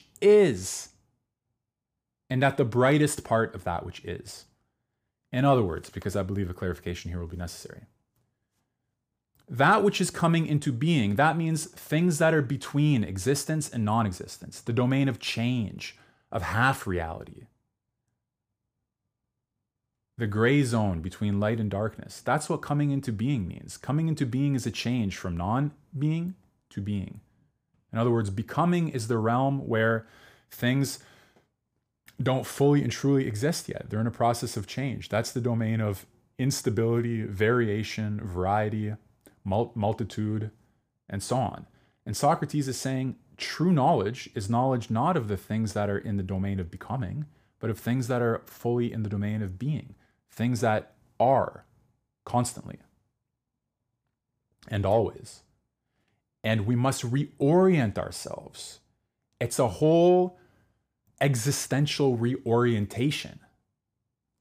is and at the brightest part of that which is. In other words, because I believe a clarification here will be necessary. That which is coming into being, that means things that are between existence and non existence, the domain of change, of half reality, the gray zone between light and darkness. That's what coming into being means. Coming into being is a change from non being to being. In other words, becoming is the realm where things. Don't fully and truly exist yet. They're in a process of change. That's the domain of instability, variation, variety, mul- multitude, and so on. And Socrates is saying true knowledge is knowledge not of the things that are in the domain of becoming, but of things that are fully in the domain of being, things that are constantly and always. And we must reorient ourselves. It's a whole Existential reorientation